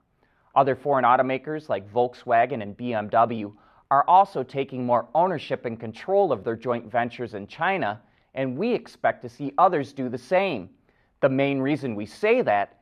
Other foreign automakers like Volkswagen and BMW are also taking more ownership and control of their joint ventures in China, and we expect to see others do the same. The main reason we say that.